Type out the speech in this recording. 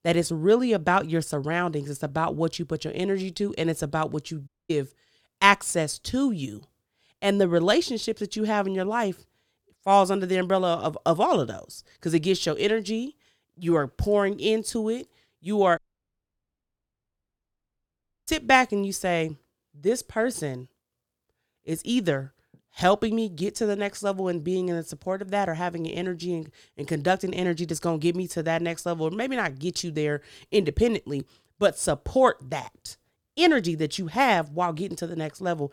that it's really about your surroundings it's about what you put your energy to and it's about what you give access to you and the relationships that you have in your life falls under the umbrella of, of all of those because it gets your energy you are pouring into it you are sit back and you say this person is either Helping me get to the next level and being in the support of that, or having an energy and, and conducting energy that's gonna get me to that next level, or maybe not get you there independently, but support that energy that you have while getting to the next level